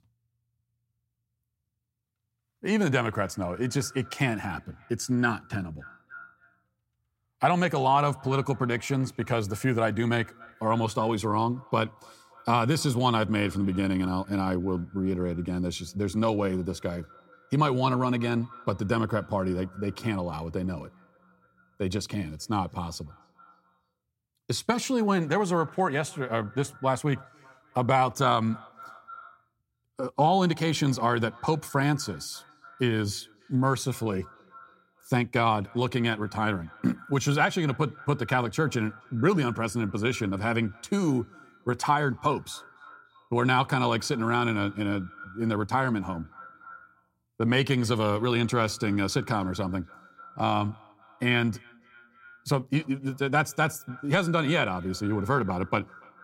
Even the Democrats know it; just it can't happen. It's not tenable. I don't make a lot of political predictions because the few that I do make are almost always wrong. But uh, this is one I've made from the beginning, and I'll and I will reiterate again: there's just there's no way that this guy. He might want to run again, but the Democrat Party, they, they can't allow it. They know it. They just can't. It's not possible. Especially when there was a report yesterday or this last week about um, all indications are that Pope Francis is mercifully, thank God, looking at retiring, which is actually going to put, put the Catholic Church in a really unprecedented position of having two retired popes who are now kind of like sitting around in a in a in their retirement home. The makings of a really interesting uh, sitcom or something, Um, and so that's that's he hasn't done it yet. Obviously, you would have heard about it, but